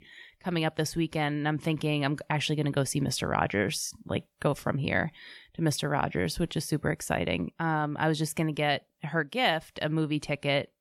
Coming up this weekend, I'm thinking I'm actually going to go see Mr. Rogers. Like go from here to Mr. Rogers, which is super exciting. Um, I was just going to get her gift a movie ticket